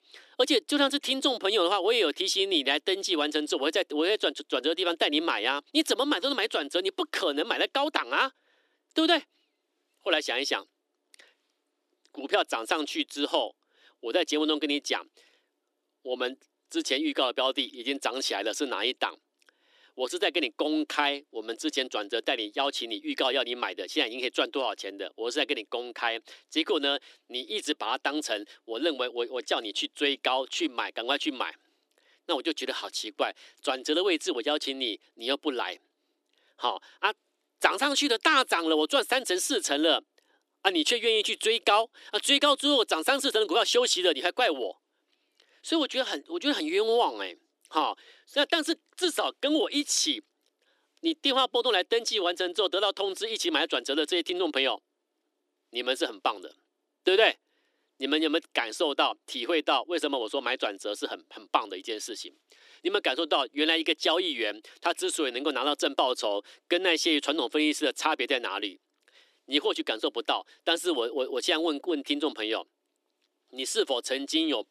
，而且就算是听众朋友的话，我也有提醒你来登记完成之后，我会在我会转转折的地方带你买呀、啊，你怎么买都是买转折，你不可能买在高档啊，对不对？后来想一想，股票涨上去之后，我在节目中跟你讲，我们之前预告的标的已经涨起来了，是哪一档？我是在跟你公开，我们之前转折带你邀请你预告要你买的，现在已经可以赚多少钱的。我是在跟你公开，结果呢，你一直把它当成我认为我我叫你去追高去买，赶快去买。那我就觉得好奇怪，转折的位置我邀请你，你又不来。好啊，涨上去的大涨了，我赚三成四成了啊，你却愿意去追高啊，追高之后涨三四成的股票休息了，你还怪我，所以我觉得很我觉得很冤枉哎。好、哦，那但是至少跟我一起，你电话拨通来登记完成之后得到通知，一起买转折的这些听众朋友，你们是很棒的，对不对？你们有没有感受到、体会到为什么我说买转折是很很棒的一件事情？你们感受到原来一个交易员他之所以能够拿到正报酬，跟那些传统分析师的差别在哪里？你或许感受不到，但是我我我现在问问听众朋友，你是否曾经有